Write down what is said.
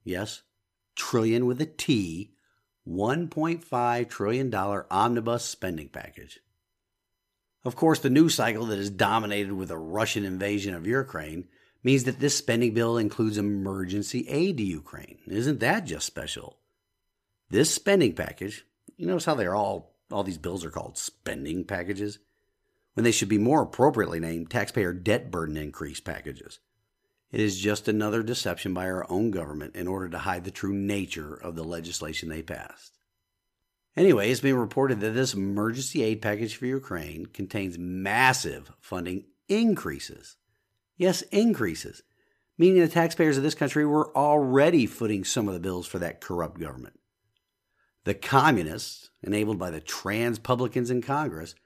trillion with a T—1.5 trillion dollar omnibus spending package. Of course, the new cycle that is dominated with the Russian invasion of Ukraine means that this spending bill includes emergency aid to Ukraine. Isn't that just special? This spending package—you notice how they're all—all all these bills are called spending packages. When they should be more appropriately named taxpayer debt burden increase packages. It is just another deception by our own government in order to hide the true nature of the legislation they passed. Anyway, it's been reported that this emergency aid package for Ukraine contains massive funding increases. Yes, increases, meaning the taxpayers of this country were already footing some of the bills for that corrupt government. The communists, enabled by the trans publicans in Congress,